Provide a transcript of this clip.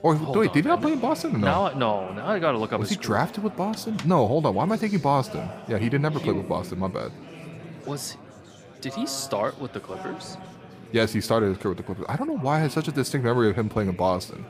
Or wait, on, did he not play in Boston? No, no. Now I, no, I got to look up. Was his he screen. drafted with Boston? No. Hold on. Why am I thinking Boston? Yeah, he did not never he, play with Boston. My bad. Was he, did he start with the Clippers? Yes, he started his career with the Clippers. I don't know why I have such a distinct memory of him playing in Boston.